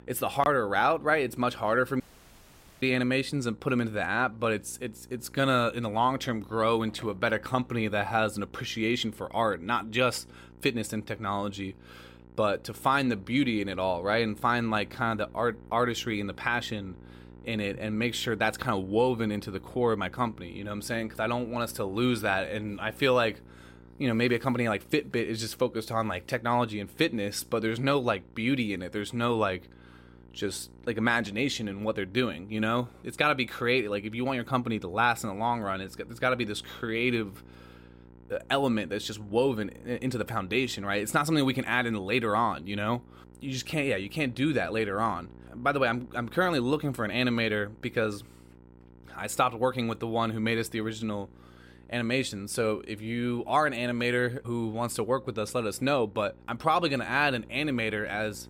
it's the harder route right it's much harder for 3d animations and put them into the app but it's it's it's gonna in the long term grow into a better company that has an appreciation for art not just fitness and technology but to find the beauty in it all right and find like kind of the art artistry and the passion in it and make sure that's kind of woven into the core of my company, you know what I'm saying? Cuz I don't want us to lose that and I feel like you know, maybe a company like Fitbit is just focused on like technology and fitness, but there's no like beauty in it. There's no like just like imagination in what they're doing, you know? It's got to be creative. Like if you want your company to last in the long run, it's got has got to be this creative the element that's just woven into the foundation, right? It's not something we can add in later on, you know? You just can't, yeah, you can't do that later on. By the way, I'm, I'm currently looking for an animator because I stopped working with the one who made us the original animation. So if you are an animator who wants to work with us, let us know. But I'm probably going to add an animator as